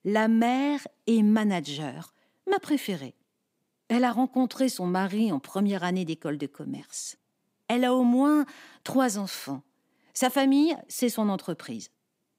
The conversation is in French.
la mère et manager, ma préférée. Elle a rencontré son mari en première année d'école de commerce. Elle a au moins trois enfants. Sa famille, c'est son entreprise,